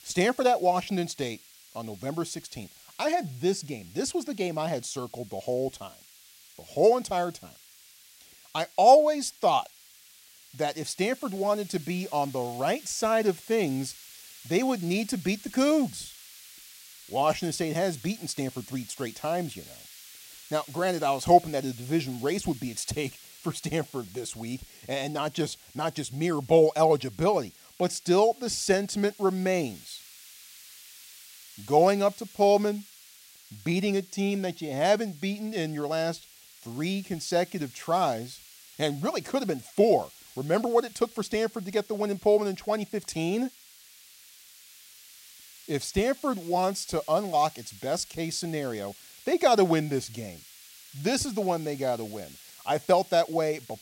Stanford at Washington State on November 16th. I had this game. This was the game I had circled the whole time, the whole entire time. I always thought that if Stanford wanted to be on the right side of things, they would need to beat the Cougs. Washington State has beaten Stanford three straight times, you know. Now, granted, I was hoping that a division race would be at stake for Stanford this week and not just, not just mere bowl eligibility, but still the sentiment remains. Going up to Pullman, beating a team that you haven't beaten in your last three consecutive tries, and really could have been four. Remember what it took for Stanford to get the win in Pullman in 2015? If Stanford wants to unlock its best case scenario, they got to win this game. This is the one they got to win. I felt that way